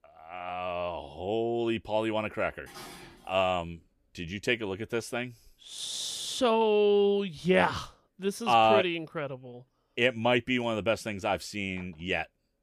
uh holy poly want cracker. Um, did you take a look at this thing? So yeah. This is uh, pretty incredible. It might be one of the best things I've seen yet